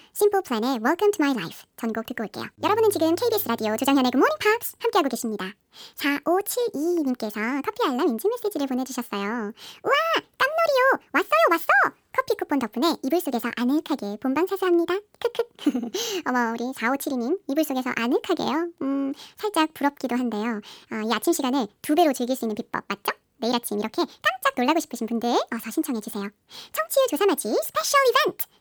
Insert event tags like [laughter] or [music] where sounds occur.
심플 플랜의 welcome to my life 전곡 듣고 올게요. 여러분은 지금 KBS 라디오 조장현의 good morning pops 함께하고 계십니다. 4572님께서 커피 알람 인증 메시지를 보내주셨어요. 우와! 깜놀이요! 왔어요! 왔어! 커피 쿠폰 덕분에 이불 속에서 아늑하게 본방사수합니다. 크크! [laughs] 어머, 우리 4572님, 이불 속에서 아늑하게요? 음, 살짝 부럽기도 한데요. 이 아침 시간을 두 배로 즐길 수 있는 비법, 맞죠? 내일 아침 이렇게 깜짝 놀라고 싶으신 분들 어서 신청해 주세요. 청취율 조사 마이 스페셜 이벤트